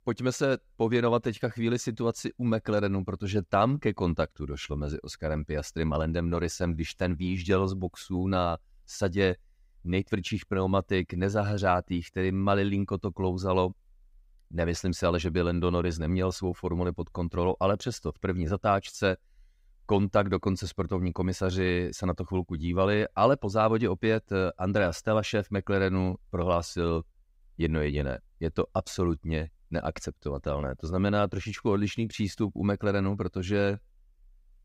pojďme se pověnovat teďka chvíli situaci u McLarenu, protože tam ke kontaktu došlo mezi Oskarem Piastrem a Landem Norrisem, když ten výjížděl z boxů na sadě nejtvrdších pneumatik, nezahřátých, který malilínko linko to klouzalo. Nemyslím si ale, že by Lando Norris neměl svou formuli pod kontrolou, ale přesto v první zatáčce kontakt dokonce sportovní komisaři se na to chvilku dívali, ale po závodě opět Andrea Stella, v McLarenu, prohlásil jedno jediné. Je to absolutně neakceptovatelné. To znamená trošičku odlišný přístup u McLarenu, protože